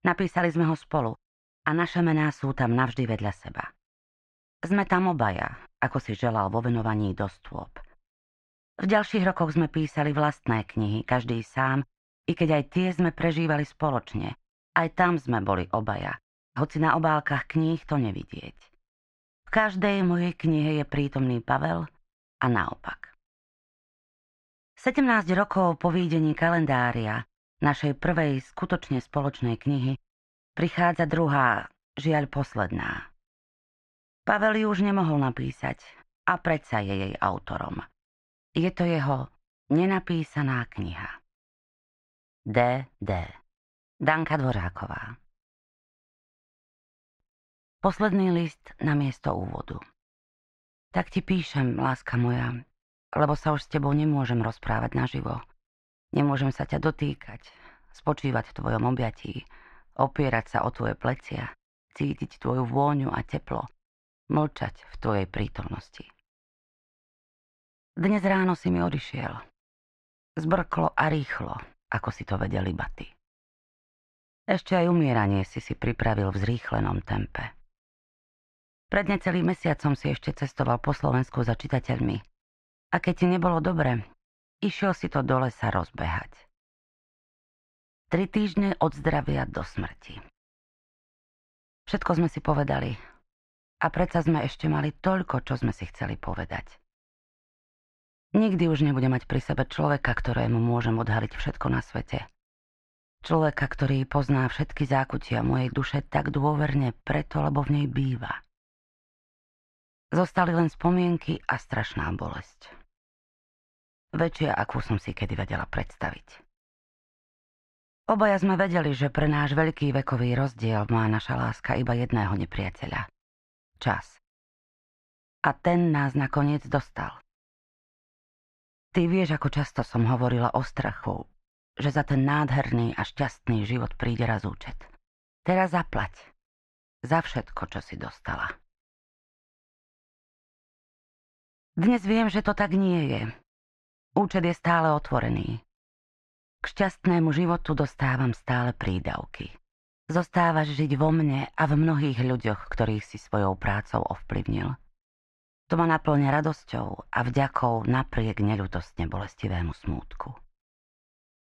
Napísali sme ho spolu a naše mená sú tam navždy vedľa seba. Sme tam obaja, ako si želal vo venovaní dostôb. V ďalších rokoch sme písali vlastné knihy, každý sám, i keď aj tie sme prežívali spoločne, aj tam sme boli obaja, hoci na obálkach kníh to nevidieť. V každej mojej knihe je prítomný Pavel a naopak. 17 rokov po výdení kalendária našej prvej skutočne spoločnej knihy prichádza druhá, žiaľ posledná. Pavel už nemohol napísať a predsa je jej autorom. Je to jeho nenapísaná kniha. D. D. Danka Dvořáková Posledný list na miesto úvodu. Tak ti píšem, láska moja, lebo sa už s tebou nemôžem rozprávať naživo. Nemôžem sa ťa dotýkať, spočívať v tvojom objatí, opierať sa o tvoje plecia, cítiť tvoju vôňu a teplo, mlčať v tvojej prítomnosti. Dnes ráno si mi odišiel. Zbrklo a rýchlo, ako si to vedeli baty. Ešte aj umieranie si si pripravil v zrýchlenom tempe. Pred necelým mesiacom si ešte cestoval po Slovensku za čitateľmi, a keď ti nebolo dobre, išiel si to dole sa rozbehať. Tri týždne od zdravia do smrti. Všetko sme si povedali. A predsa sme ešte mali toľko, čo sme si chceli povedať. Nikdy už nebude mať pri sebe človeka, ktorému môžem odhaliť všetko na svete. Človeka, ktorý pozná všetky zákutia mojej duše tak dôverne, preto, lebo v nej býva. Zostali len spomienky a strašná bolesť. Väčšia, akú som si kedy vedela predstaviť. Obaja sme vedeli, že pre náš veľký vekový rozdiel má naša láska iba jedného nepriateľa čas. A ten nás nakoniec dostal. Ty vieš, ako často som hovorila o strachu, že za ten nádherný a šťastný život príde raz účet. Teraz zaplať. Za všetko, čo si dostala. Dnes viem, že to tak nie je. Účet je stále otvorený. K šťastnému životu dostávam stále prídavky. Zostávaš žiť vo mne a v mnohých ľuďoch, ktorých si svojou prácou ovplyvnil. To ma naplňa radosťou a vďakou napriek neľutostne bolestivému smútku.